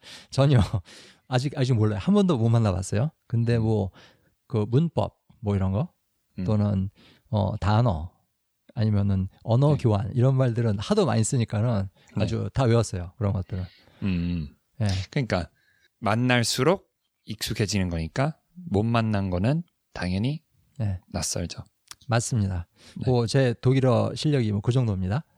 전혀, 아직, 아직 몰라요. 한 번도 못 만나봤어요. 근데 뭐, 그 문법, 뭐 이런 거, 음. 또는, 어, 단어, 아니면은, 언어 교환, 네. 이런 말들은 하도 많이 쓰니까는 아주 네. 다 외웠어요. 그런 것들은. 음. 예. 네. 그니까, 만날수록 익숙해지는 거니까, 못 만난 거는 당연히, 예, 네. 낯설죠. 맞습니다. 뭐제 독일어 실력이 뭐그 정도입니다.